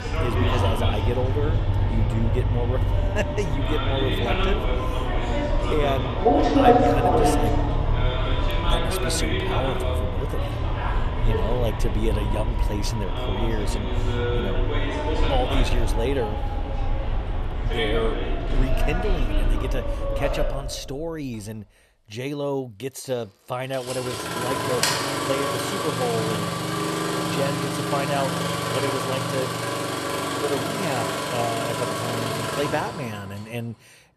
is because as i get older you do get more re- you get more reflective and i'm kind of just like that must be so powerful for both of them you know like to be at a young place in their careers and you know all these years later they're rekindling and they get to catch up on stories and J Lo gets to find out what it was like to play at the Super Bowl, and Jen gets to find out what it was like to go to rehab uh, a couple times and play Batman, and and